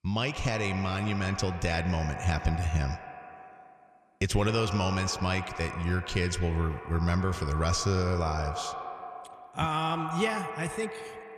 Mike had a monumental dad moment happen to him. It's one of those moments, Mike, that your kids will re- remember for the rest of their lives. Um. Yeah, I think.